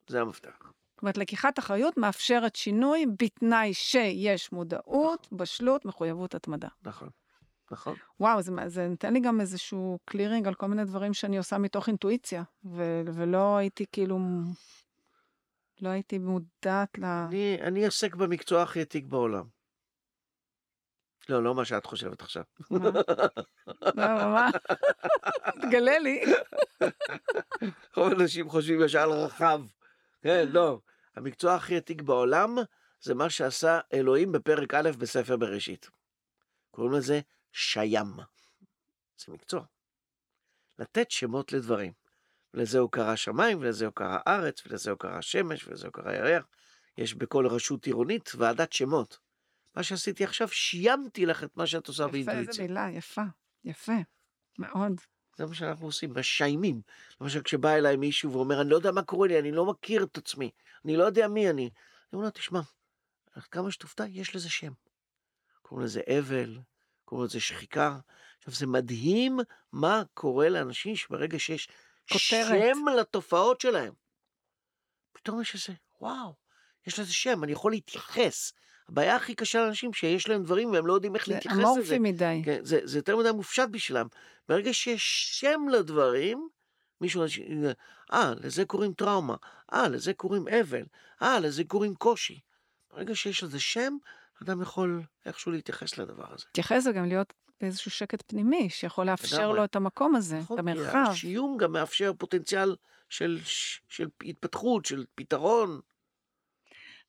זה המפתח. זאת אומרת, לקיחת אחריות מאפשרת שינוי בתנאי שיש מודעות, נכון. בשלות, מחויבות התמדה. נכון. נכון. וואו, זה, זה נותן לי גם איזשהו קלירינג על כל מיני דברים שאני עושה מתוך אינטואיציה, ו, ולא הייתי כאילו... לא הייתי מודעת ל... לה... אני עוסק במקצוע הכי עתיק בעולם. לא, לא מה שאת חושבת עכשיו. לא, מה? תגלה לי. הרבה אנשים חושבים ישר על רחב. כן, לא. המקצוע הכי עתיק בעולם, זה מה שעשה אלוהים בפרק א' בספר בראשית. קוראים לזה שיאמ. זה מקצוע. לתת שמות לדברים. לזה הוקרה שמיים, ולזה הוקרה ארץ, ולזה הוקרה שמש, ולזה הוקרה ירח. יש בכל רשות עירונית ועדת שמות. מה שעשיתי עכשיו, שיימתי לך את מה שאת עושה באינטואיציה. יפה, איזה מילה, יפה, יפה, מאוד. זה מה שאנחנו עושים, משיימים. למשל כשבא אליי מישהו ואומר, אני לא יודע מה קורה לי, אני לא מכיר את עצמי, אני לא יודע מי אני, אני אומר לה, תשמע, כמה שתופתע, יש לזה שם. קוראים לזה אבל, קוראים לזה שחיקה. עכשיו, זה מדהים מה קורה לאנשים שברגע שיש שם לתופעות שלהם, פתאום יש לזה וואו, יש לזה שם, אני יכול להתייחס. הבעיה הכי קשה לאנשים שיש להם דברים והם לא יודעים איך להתייחס לזה. זה אמורפי מדי. זה יותר מדי מופשט בשבילם. ברגע שיש שם לדברים, מישהו, אה, לזה קוראים טראומה, אה, לזה קוראים אבל, אה, לזה קוראים קושי. ברגע שיש לזה שם, אדם יכול איכשהו להתייחס לדבר הזה. התייחס לזה להיות באיזשהו שקט פנימי, שיכול לאפשר מדבר... לו את המקום הזה, את המרחב. השיום גם מאפשר פוטנציאל של, של התפתחות, של פתרון.